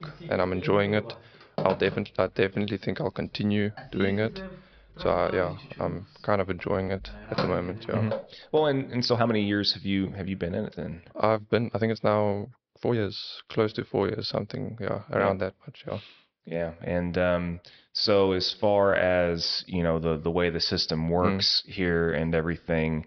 and I'm enjoying it. I'll definitely I definitely think I'll continue doing it. So uh, yeah, I'm kind of enjoying it at the moment, yeah. Mm-hmm. Well, and and so how many years have you have you been in it then? I've been I think it's now 4 years, close to 4 years, something, yeah, around yeah. that much, yeah. Yeah, and um so as far as, you know, the the way the system works mm-hmm. here and everything,